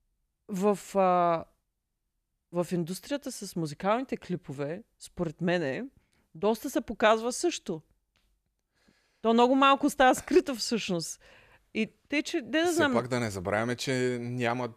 В, в индустрията с музикалните клипове, според мене, доста се показва също. То много малко става скрито всъщност. И те, че не да знам... Все пак да не забравяме, че няма